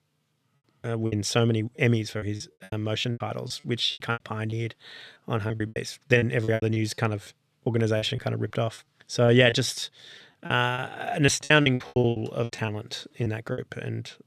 uh, win so many Emmys for his uh, motion titles, which he kind of pioneered on Hungry Beast. Then every other news kind of organization kind of ripped off. So, yeah, just uh, an astounding pool of talent in that group. And